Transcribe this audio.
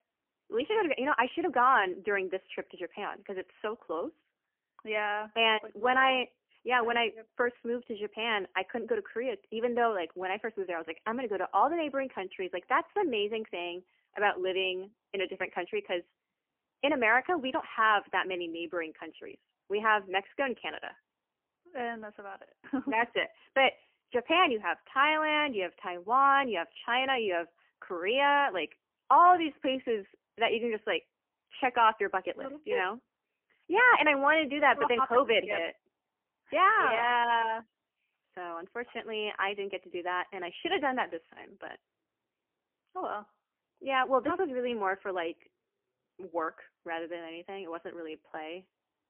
We should go to you know I should have gone during this trip to Japan because it's so close. Yeah. And like when I yeah, trip. when I first moved to Japan, I couldn't go to Korea even though like when I first moved there I was like I'm going to go to all the neighboring countries. Like that's the amazing thing about living in a different country because in America we don't have that many neighboring countries. We have Mexico and Canada. And that's about it. that's it. But Japan, you have Thailand, you have Taiwan, you have China, you have Korea, like all these places that you can just like check off your bucket list, okay. you know? Yeah. And I wanted to do that, it's but then COVID up. hit. Yep. Yeah. Yeah. So unfortunately, I didn't get to do that. And I should have done that this time, but. Oh, well. Yeah. Well, this huh. was really more for like work rather than anything. It wasn't really play,